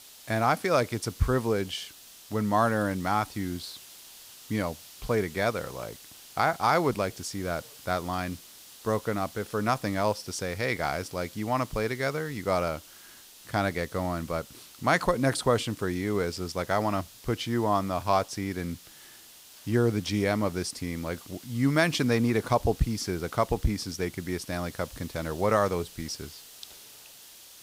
and I feel like it's a privilege when Marner and Matthews, you know, play together. Like, I, I would like to see that, that line broken up, if for nothing else, to say, hey, guys, like, you want to play together? You got to kind of get going. But my qu- next question for you is, is like, I want to put you on the hot seat and. You're the GM of this team, like you mentioned. They need a couple pieces. A couple pieces. They could be a Stanley Cup contender. What are those pieces?